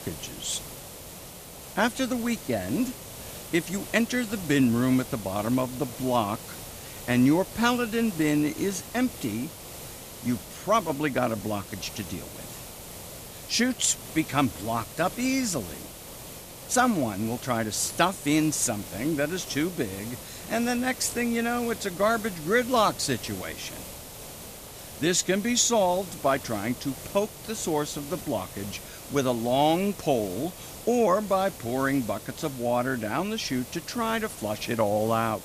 After the weekend, if you enter the bin room at the bottom of the block and your paladin bin is empty, you've probably got a blockage to deal with. Chutes become blocked up easily. Someone will try to stuff in something that is too big, and the next thing you know, it's a garbage gridlock situation. This can be solved by trying to poke the source of the blockage with a long pole or by pouring buckets of water down the chute to try to flush it all